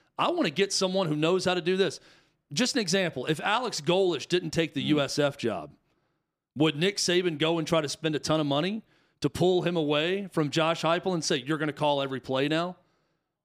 i want to get someone who knows how to do this just an example if alex golish didn't take the mm-hmm. usf job would nick saban go and try to spend a ton of money to pull him away from josh heipel and say you're going to call every play now